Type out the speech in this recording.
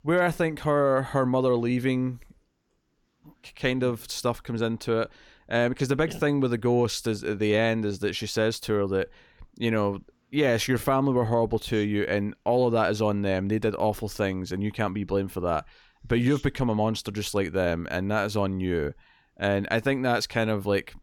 Where I think her her mother leaving kind of stuff comes into it, um, because the big yeah. thing with the ghost is at the end is that she says to her that, you know, yes, your family were horrible to you, and all of that is on them. They did awful things, and you can't be blamed for that. But you've become a monster just like them, and that is on you. And I think that's kind of like